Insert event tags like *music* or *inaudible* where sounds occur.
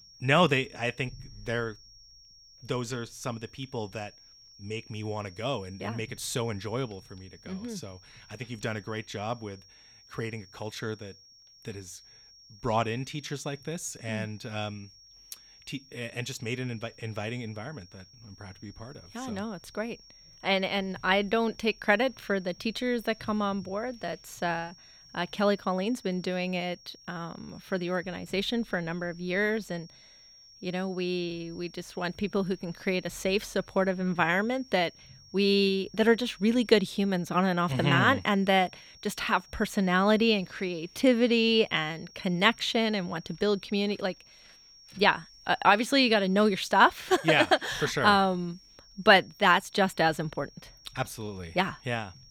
no they i think they're those are some of the people that make me want to go and, yeah. and make it so enjoyable for me to go mm-hmm. so i think you've done a great job with creating a culture that, that has brought in teachers like this mm-hmm. and um, te- and just made an invi- inviting environment that i'm proud to be part of i yeah, know so. it's great and and I don't take credit for the teachers that come on board. That's uh, uh, Kelly Colleen's been doing it um, for the organization for a number of years. And you know we we just want people who can create a safe, supportive environment that we that are just really good humans on and off mm-hmm. the mat, and that just have personality and creativity and connection and want to build community. Like, yeah, uh, obviously you got to know your stuff. Yeah, for sure. *laughs* um, but that's just as important. Absolutely. Yeah. Yeah.